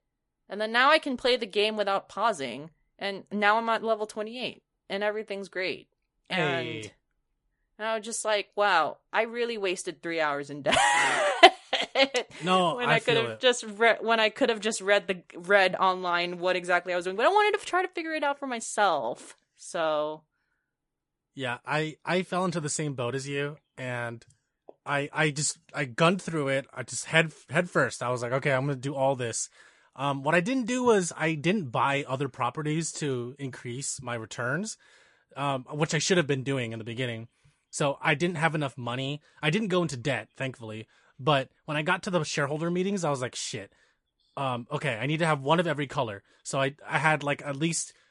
and then now I can play the game without pausing. And now I'm at level twenty eight, and everything's great. Hey. And. I no, was just like, wow, I really wasted 3 hours in debt No, when I, I could feel have it. just re- when I could have just read the read online what exactly I was doing, but I wanted to try to figure it out for myself. So, yeah, I I fell into the same boat as you and I I just I gunned through it. I just head head first. I was like, okay, I'm going to do all this. Um, what I didn't do was I didn't buy other properties to increase my returns, um, which I should have been doing in the beginning. So I didn't have enough money. I didn't go into debt, thankfully. But when I got to the shareholder meetings, I was like, "Shit, um, okay, I need to have one of every color." So I I had like at least